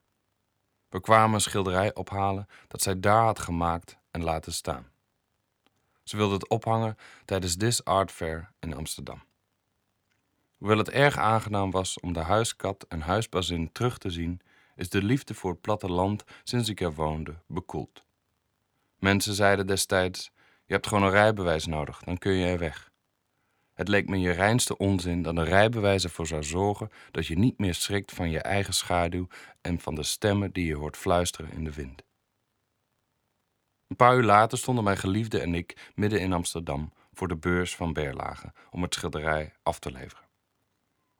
We kwamen een schilderij ophalen dat zij daar had gemaakt en laten staan. Ze wilde het ophangen tijdens This Art Fair in Amsterdam. Hoewel het erg aangenaam was om de huiskat en huisbazin terug te zien, is de liefde voor het platteland sinds ik er woonde bekoeld. Mensen zeiden destijds: Je hebt gewoon een rijbewijs nodig, dan kun je er weg. Het leek me je reinste onzin dat een rijbewijs ervoor zou zorgen dat je niet meer schrikt van je eigen schaduw en van de stemmen die je hoort fluisteren in de wind. Een paar uur later stonden mijn geliefde en ik midden in Amsterdam voor de beurs van Berlagen om het schilderij af te leveren.